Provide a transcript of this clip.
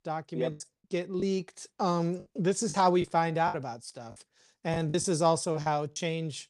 Documents. Yep. Get leaked. Um, this is how we find out about stuff, and this is also how change